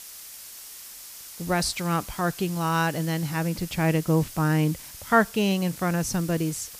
restaurant parking lot and then having to try to go find parking in front of somebody's